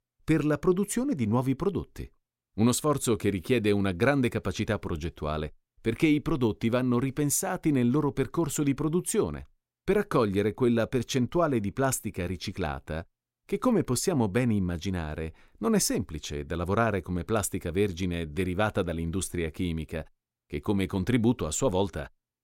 per la produzione di nuovi prodotti. Uno sforzo che richiede una grande capacità progettuale perché i prodotti vanno ripensati nel loro percorso di produzione per accogliere quella percentuale di plastica riciclata che, come possiamo ben immaginare, non è semplice da lavorare come plastica vergine derivata dall'industria chimica, che come contributo a sua volta